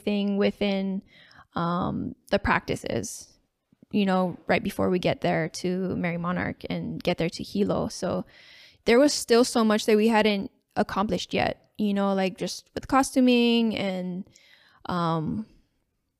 within um, the practices. You know, right before we get there to Mary Monarch and get there to Hilo, so there was still so much that we hadn't accomplished yet. You know, like just with costuming and um,